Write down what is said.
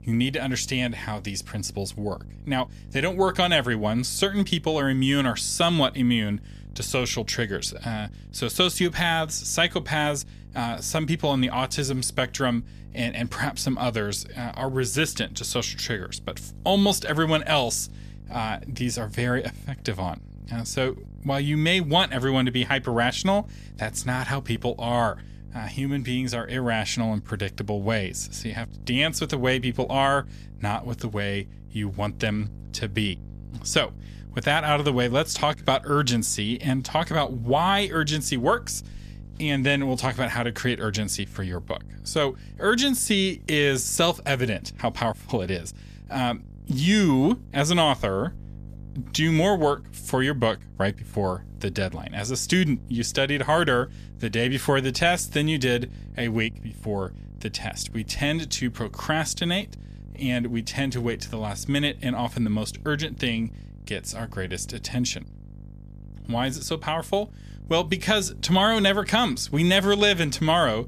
you need to understand how these principles work. Now, they don't work on everyone, certain people are immune or somewhat immune. To social triggers. Uh, so, sociopaths, psychopaths, uh, some people on the autism spectrum, and, and perhaps some others uh, are resistant to social triggers. But f- almost everyone else, uh, these are very effective on. Uh, so, while you may want everyone to be hyper rational, that's not how people are. Uh, human beings are irrational in predictable ways. So, you have to dance with the way people are, not with the way you want them to be. So, with that out of the way, let's talk about urgency and talk about why urgency works. And then we'll talk about how to create urgency for your book. So, urgency is self evident how powerful it is. Um, you, as an author, do more work for your book right before the deadline. As a student, you studied harder the day before the test than you did a week before the test. We tend to procrastinate and we tend to wait to the last minute. And often, the most urgent thing. Gets our greatest attention. Why is it so powerful? Well, because tomorrow never comes. We never live in tomorrow.